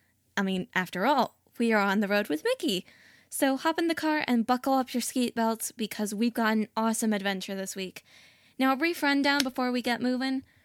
I mean, after all, we are on the road with Mickey. So hop in the car and buckle up your skate belts because we've got an awesome adventure this week. Now, a brief rundown before we get moving.